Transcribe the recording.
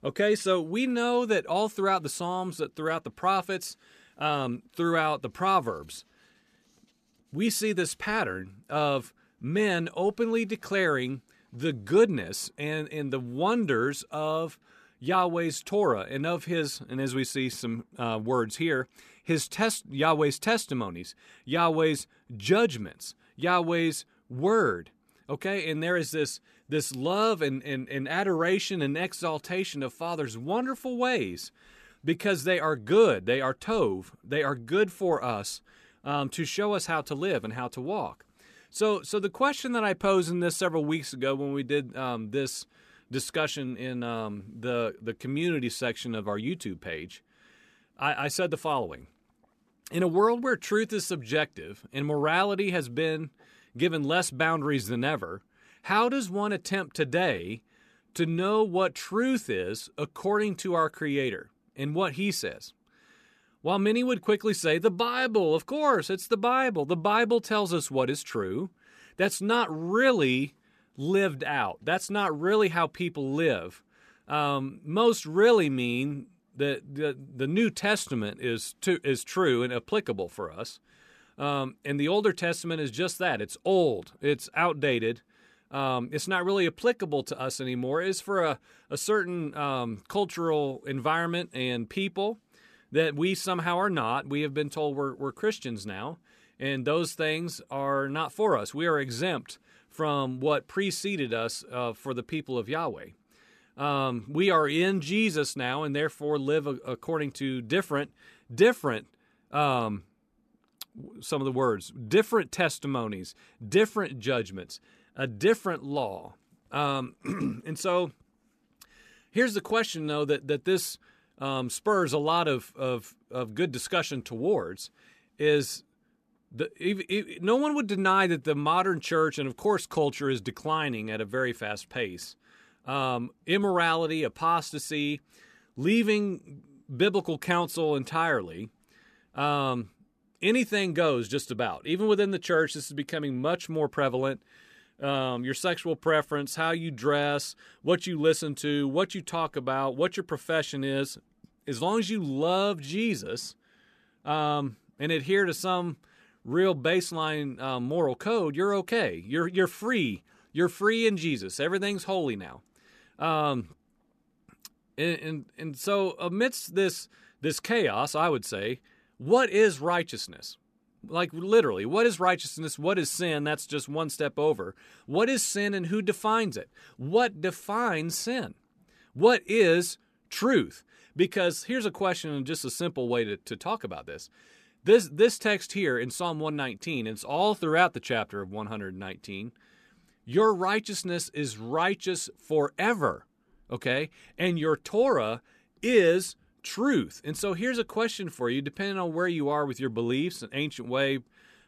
okay so we know that all throughout the psalms that throughout the prophets um, throughout the proverbs we see this pattern of men openly declaring the goodness and, and the wonders of yahweh's torah and of his and as we see some uh, words here his test yahweh's testimonies yahweh's judgments yahweh's word okay and there is this this love and, and, and adoration and exaltation of father's wonderful ways because they are good they are tov they are good for us um, to show us how to live and how to walk so, so, the question that I posed in this several weeks ago when we did um, this discussion in um, the, the community section of our YouTube page, I, I said the following In a world where truth is subjective and morality has been given less boundaries than ever, how does one attempt today to know what truth is according to our Creator and what He says? While many would quickly say, the Bible, of course, it's the Bible. The Bible tells us what is true. That's not really lived out. That's not really how people live. Um, most really mean that the New Testament is, to, is true and applicable for us. Um, and the Older Testament is just that it's old, it's outdated, um, it's not really applicable to us anymore. It's for a, a certain um, cultural environment and people that we somehow are not we have been told we're, we're christians now and those things are not for us we are exempt from what preceded us uh, for the people of yahweh um, we are in jesus now and therefore live a- according to different different um, some of the words different testimonies different judgments a different law um, and so here's the question though that that this um, spurs a lot of, of of good discussion towards is the if, if, no one would deny that the modern church and of course culture is declining at a very fast pace um, immorality apostasy leaving biblical counsel entirely um, anything goes just about even within the church this is becoming much more prevalent um, your sexual preference how you dress what you listen to what you talk about what your profession is as long as you love jesus um, and adhere to some real baseline uh, moral code you're okay you're, you're free you're free in jesus everything's holy now um, and, and, and so amidst this, this chaos i would say what is righteousness like literally what is righteousness what is sin that's just one step over what is sin and who defines it what defines sin what is Truth. Because here's a question, and just a simple way to, to talk about this. This this text here in Psalm 119, it's all throughout the chapter of 119 your righteousness is righteous forever, okay? And your Torah is truth. And so here's a question for you, depending on where you are with your beliefs and ancient way